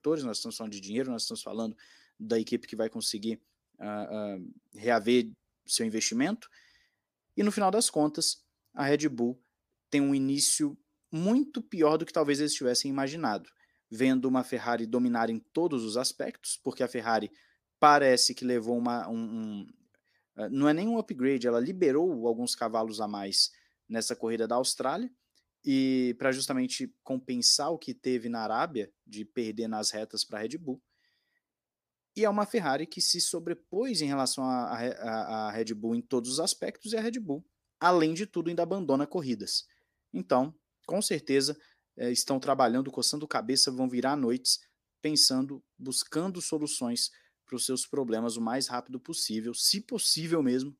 nós estamos falando de dinheiro, nós estamos falando da equipe que vai conseguir uh, uh, reaver seu investimento. E no final das contas, a Red Bull tem um início. Muito pior do que talvez eles tivessem imaginado, vendo uma Ferrari dominar em todos os aspectos, porque a Ferrari parece que levou uma. Um, um, não é nem um upgrade, ela liberou alguns cavalos a mais nessa corrida da Austrália, e para justamente compensar o que teve na Arábia de perder nas retas para a Red Bull. E é uma Ferrari que se sobrepôs em relação à Red Bull em todos os aspectos e a Red Bull. Além de tudo, ainda abandona corridas. Então. Com certeza eh, estão trabalhando, coçando cabeça, vão virar noites, pensando, buscando soluções para os seus problemas o mais rápido possível, se possível mesmo,